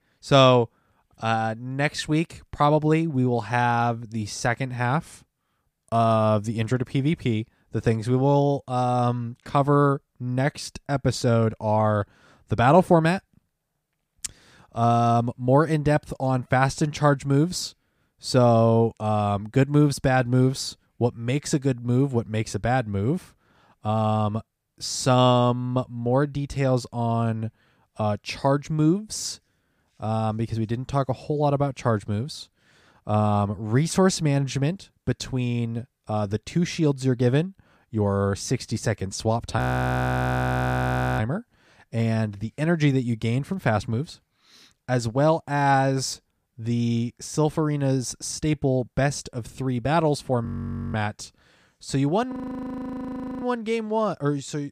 So, uh, next week, probably we will have the second half of the intro to PvP. The things we will um, cover next episode are the battle format. Um more in depth on fast and charge moves. So um good moves, bad moves, what makes a good move, what makes a bad move. Um some more details on uh charge moves um because we didn't talk a whole lot about charge moves. Um resource management between uh the two shields you're given, your sixty second swap timer, and the energy that you gain from fast moves. As well as the Silph Arena's staple best of three battles format. So you won one game one. Or so